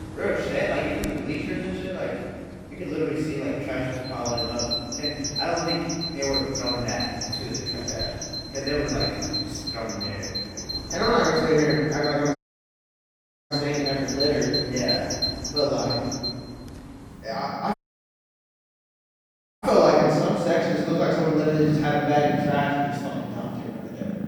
real shit like even the bleachers and shit like you could literally see like trash was piling up for, and I don't think they were throwing that to the trash yeah. cuz it was like just thrown there like and I'm not going to sit here and act like I'm a saint, never littered. Yeah. But like, I, I felt like in some sections, it looks like someone literally just had a bag of trash and just fucking dumped it right there.